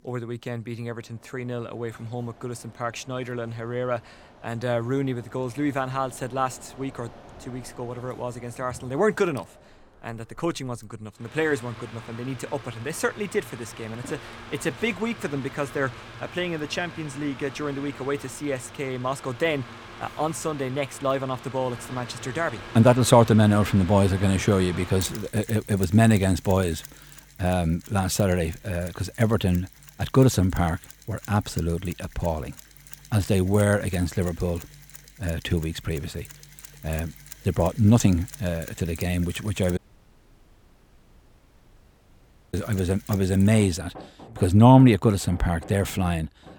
over the weekend, beating Everton three 0 away from home at Goodison Park. Schneiderland, Herrera, and uh, Rooney with the goals. Louis Van Gaal said last week or two weeks ago, whatever it was, against Arsenal, they weren't good enough, and that the coaching wasn't good enough, and the players weren't good enough, and they need to up it. And they certainly did for this game. And it's a it's a big week for them because they're uh, playing in the Champions League uh, during the week away to CSK Moscow. Then uh, on Sunday next, live and off the ball, it's the Manchester Derby. And that'll sort the men out from the boys, I can assure you, because it, it was men against boys. Um, last Saturday, because uh, Everton at Goodison Park were absolutely appalling, as they were against Liverpool uh, two weeks previously. Um, they brought nothing uh, to the game, which, which I, was, I, was, I was amazed at, mm-hmm. because normally at Goodison Park they're flying,